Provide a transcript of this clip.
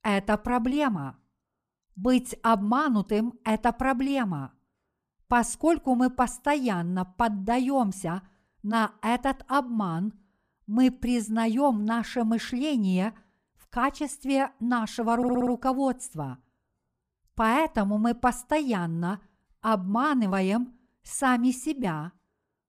Это проблема. Быть обманутым ⁇ это проблема. Поскольку мы постоянно поддаемся на этот обман, мы признаем наше мышление в качестве нашего руководства. Поэтому мы постоянно обманываем сами себя.